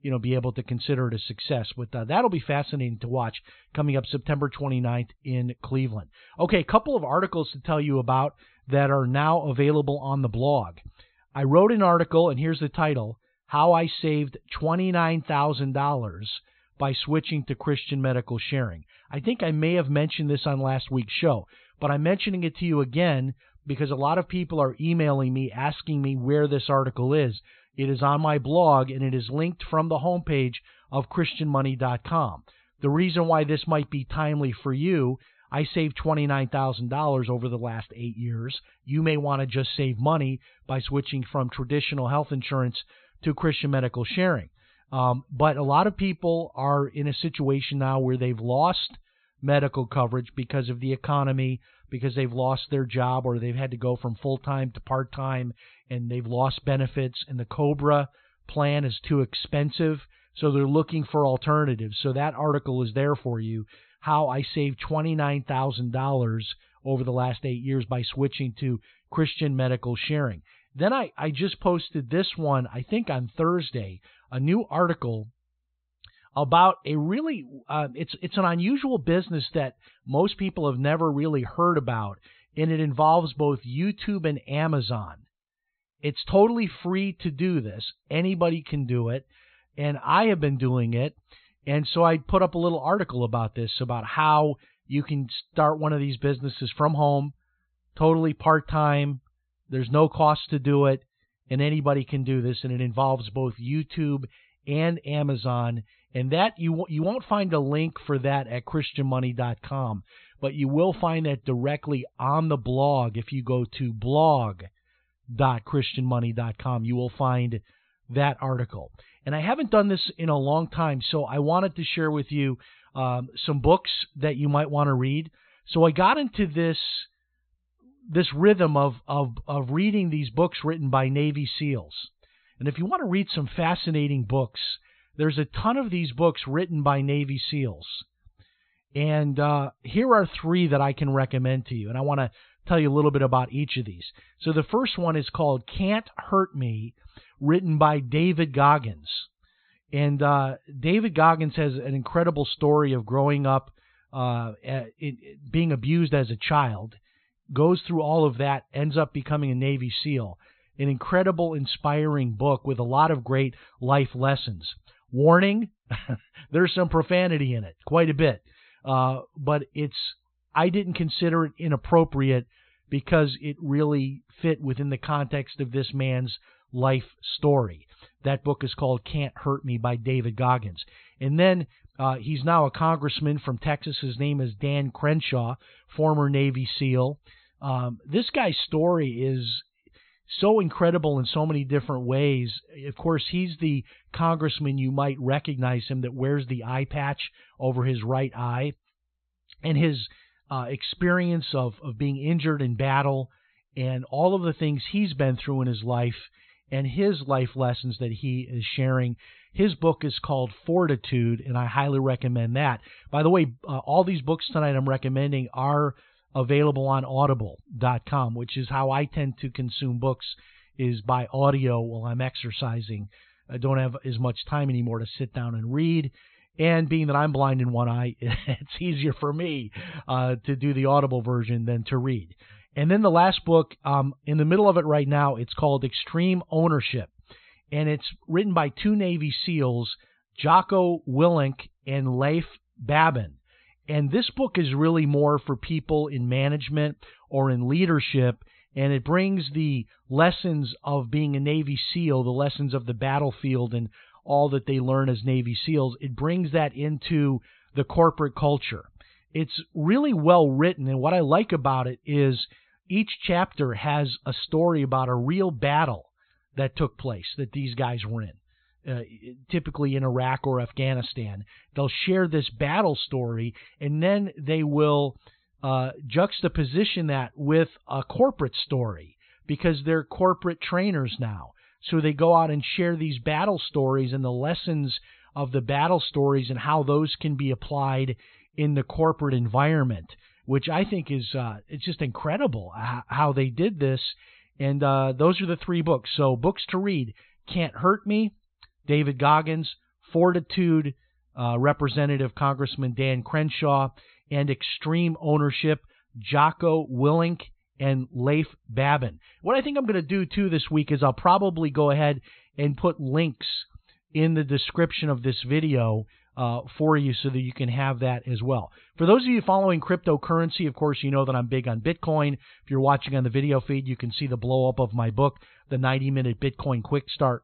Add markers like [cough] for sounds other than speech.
you know, be able to consider it a success. But uh, that'll be fascinating to watch coming up September 29th in Cleveland. Okay, a couple of articles to tell you about that are now available on the blog. I wrote an article, and here's the title: "How I Saved Twenty Nine Thousand Dollars by Switching to Christian Medical Sharing." I think I may have mentioned this on last week's show. But I'm mentioning it to you again because a lot of people are emailing me asking me where this article is. It is on my blog and it is linked from the homepage of ChristianMoney.com. The reason why this might be timely for you I saved $29,000 over the last eight years. You may want to just save money by switching from traditional health insurance to Christian medical sharing. Um, but a lot of people are in a situation now where they've lost medical coverage because of the economy because they've lost their job or they've had to go from full time to part time and they've lost benefits and the cobra plan is too expensive so they're looking for alternatives so that article is there for you how i saved $29,000 over the last 8 years by switching to christian medical sharing then i i just posted this one i think on thursday a new article about a really, uh, it's it's an unusual business that most people have never really heard about, and it involves both YouTube and Amazon. It's totally free to do this. Anybody can do it, and I have been doing it. And so I put up a little article about this, about how you can start one of these businesses from home, totally part time. There's no cost to do it, and anybody can do this, and it involves both YouTube and Amazon and that you, you won't find a link for that at christianmoney.com but you will find that directly on the blog if you go to blog.christianmoney.com you will find that article and i haven't done this in a long time so i wanted to share with you um, some books that you might want to read so i got into this this rhythm of, of of reading these books written by navy seals and if you want to read some fascinating books there's a ton of these books written by Navy SEALs. And uh, here are three that I can recommend to you. And I want to tell you a little bit about each of these. So, the first one is called Can't Hurt Me, written by David Goggins. And uh, David Goggins has an incredible story of growing up, uh, it, it, being abused as a child, goes through all of that, ends up becoming a Navy SEAL. An incredible, inspiring book with a lot of great life lessons warning [laughs] there's some profanity in it quite a bit uh, but it's i didn't consider it inappropriate because it really fit within the context of this man's life story that book is called can't hurt me by david goggins and then uh, he's now a congressman from texas his name is dan crenshaw former navy seal um, this guy's story is so incredible in so many different ways. Of course, he's the congressman you might recognize him that wears the eye patch over his right eye, and his uh, experience of of being injured in battle, and all of the things he's been through in his life, and his life lessons that he is sharing. His book is called Fortitude, and I highly recommend that. By the way, uh, all these books tonight I'm recommending are available on audible.com which is how i tend to consume books is by audio while i'm exercising i don't have as much time anymore to sit down and read and being that i'm blind in one eye it's easier for me uh, to do the audible version than to read and then the last book um, in the middle of it right now it's called extreme ownership and it's written by two navy seals jocko willink and leif babin and this book is really more for people in management or in leadership. And it brings the lessons of being a Navy SEAL, the lessons of the battlefield and all that they learn as Navy SEALs. It brings that into the corporate culture. It's really well written. And what I like about it is each chapter has a story about a real battle that took place that these guys were in. Uh, typically in Iraq or Afghanistan, they'll share this battle story and then they will uh, juxtaposition that with a corporate story because they're corporate trainers now. So they go out and share these battle stories and the lessons of the battle stories and how those can be applied in the corporate environment, which I think is uh, it's just incredible how they did this. and uh, those are the three books. So books to read Can't hurt Me. David Goggins, Fortitude, uh, Representative Congressman Dan Crenshaw, and Extreme Ownership, Jocko Willink and Leif Babin. What I think I'm going to do too this week is I'll probably go ahead and put links in the description of this video. Uh, for you so that you can have that as well. For those of you following cryptocurrency, of course you know that I'm big on Bitcoin. If you're watching on the video feed, you can see the blow up of my book, The 90 Minute Bitcoin Quick Start,